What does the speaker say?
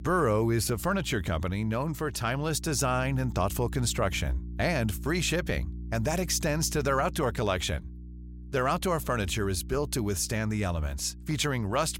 Burrow is a furniture company known for timeless design and thoughtful construction, and free shipping. And that extends to their outdoor collection. Their outdoor furniture is built to withstand the elements, featuring